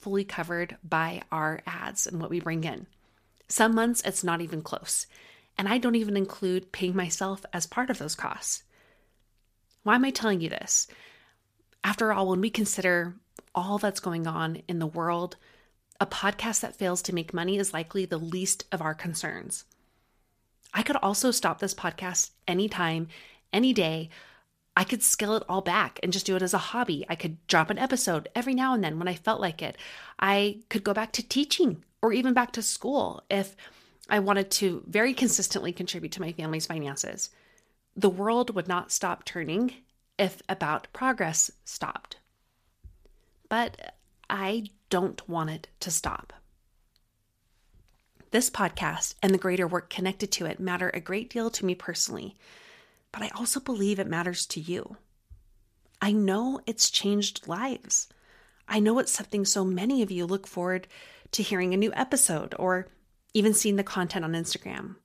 fully covered by our ads and what we bring in. Some months it's not even close, and I don't even include paying myself as part of those costs. Why am I telling you this? After all, when we consider all that's going on in the world, a podcast that fails to make money is likely the least of our concerns. I could also stop this podcast anytime, any day. I could scale it all back and just do it as a hobby. I could drop an episode every now and then when I felt like it. I could go back to teaching or even back to school if I wanted to very consistently contribute to my family's finances. The world would not stop turning if About Progress stopped. But I don't want it to stop. This podcast and the greater work connected to it matter a great deal to me personally, but I also believe it matters to you. I know it's changed lives. I know it's something so many of you look forward to hearing a new episode or even seeing the content on Instagram.